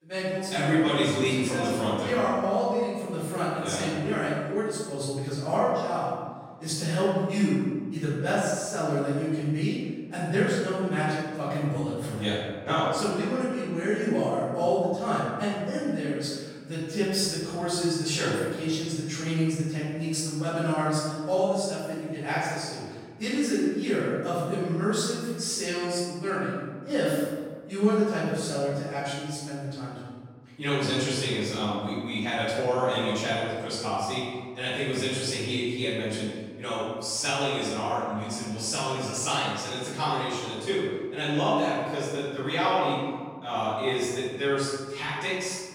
Meg holstein Everybody's leading success. from the front there. We are all leading from the front and yeah. saying we are at your disposal because our job is to help you be the best seller that you can be and there's no magic fucking bullet for that. No. So we want to be where you are all the time. And then there's the tips, the courses, the sure. certifications, the trainings, the techniques, the webinars, all the stuff that you get access to. It is a year of immersive sales learning if you are the type of seller to actually spend the time to do it. You know, what was interesting is um, we, we had a tour and you chatted with Chris Tossi, and I think it was interesting. He, he had mentioned, you know, selling is an art and you'd said, well, selling is a science and it's a combination of the two. And I love that because the, the reality uh, is that there's tactics